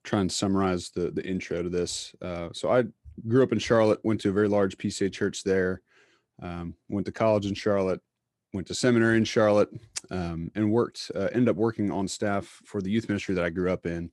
try and summarize the the intro to this. Uh, so I grew up in Charlotte, went to a very large PCA church there, um, went to college in Charlotte, went to seminary in Charlotte, um, and worked. Uh, ended up working on staff for the youth ministry that I grew up in